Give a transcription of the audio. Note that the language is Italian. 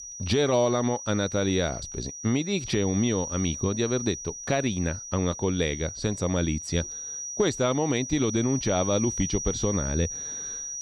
Gerolamo a Natalia Aspesi. Mi dice un mio amico di aver detto carina a una collega, senza malizia. Questa a momenti lo denunciava all'ufficio personale.